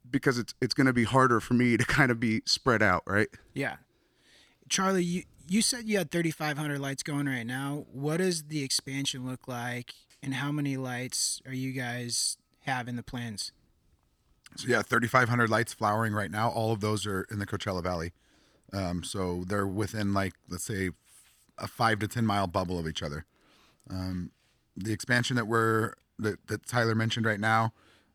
because it's it's going to be harder for me to kind of be spread out, right? Yeah, Charlie, you you said you had thirty five hundred lights going right now. What does the expansion look like, and how many lights are you guys having the plans? So yeah, thirty five hundred lights flowering right now. All of those are in the Coachella Valley, um, so they're within like let's say a five to ten mile bubble of each other. Um, the expansion that we're that, that Tyler mentioned right now.